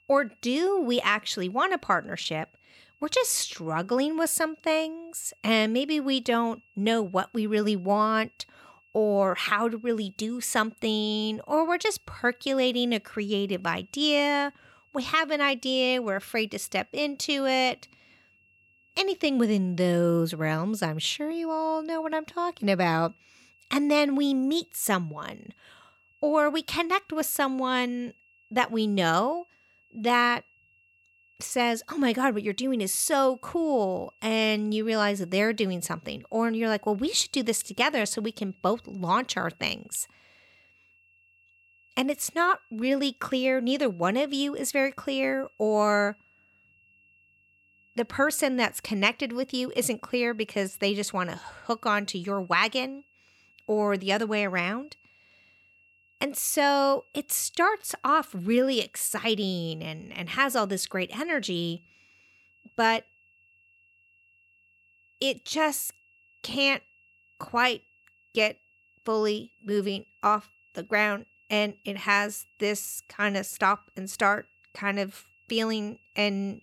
Or do we actually want a partnership? We're just struggling with some things, and maybe we don't know what we really want or how to really do something, or we're just percolating a creative idea. We have an idea, we're afraid to step into it. Anything within those realms, I'm sure you all know what I'm talking about. And then we meet someone or we connect with someone that we know that says, Oh my God, what you're doing is so cool. And you realize that they're doing something. Or you're like, well, we should do this together so we can both launch our things. And it's not really clear, neither one of you is very clear, or the person that's connected with you isn't clear because they just want to hook onto your wagon or the other way around. And so it starts off really exciting and, and has all this great energy, but it just can't quite get fully moving off the ground. And it has this kind of stop and start kind of feeling and